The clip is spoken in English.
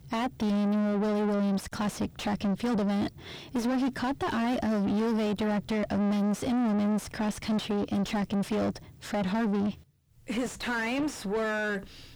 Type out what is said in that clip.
at the annual willie williams classic track and field event is where he caught the eye of u of a director of men's and women's cross country and track and field fred harvey. his times were